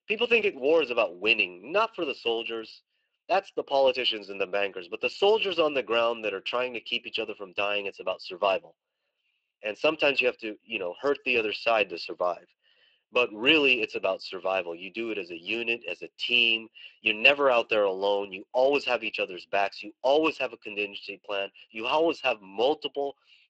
people think it war is about winning, not for the soldiers. That's the politicians and the bankers, but the soldiers on the ground that are trying to keep each other from dying, it's about survival. And sometimes you have to, you know, hurt the other side to survive. But really, it's about survival. You do it as a unit, as a team. You're never out there alone. You always have each other's backs. You always have a contingency plan. You always have multiple,